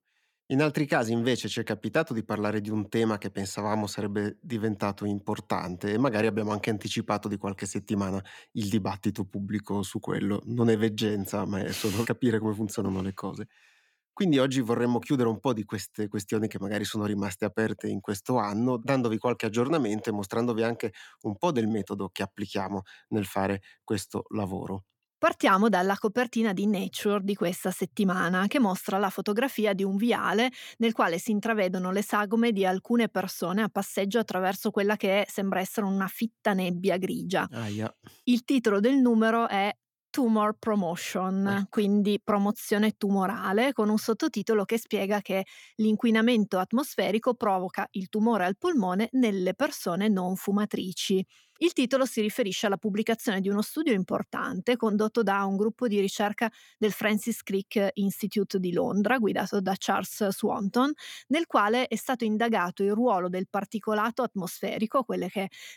In altri casi invece ci è capitato di parlare di un tema che pensavamo sarebbe diventato importante e magari abbiamo anche anticipato di qualche settimana il dibattito pubblico su quello. Non è veggenza, ma è solo capire come funzionano le cose. Quindi oggi vorremmo chiudere un po' di queste questioni che magari sono rimaste aperte in questo anno, dandovi qualche aggiornamento e mostrandovi anche un po' del metodo che applichiamo nel fare questo lavoro. Partiamo dalla copertina di Nature di questa settimana che mostra la fotografia di un viale nel quale si intravedono le sagome di alcune persone a passeggio attraverso quella che sembra essere una fitta nebbia grigia. Aia. Il titolo del numero è Tumor Promotion, eh. quindi promozione tumorale, con un sottotitolo che spiega che l'inquinamento atmosferico provoca il tumore al polmone nelle persone non fumatrici. Il titolo si riferisce alla pubblicazione di uno studio importante condotto da un gruppo di ricerca del Francis Crick Institute di Londra, guidato da Charles Swanton, nel quale è stato indagato il ruolo del particolato atmosferico, quelle che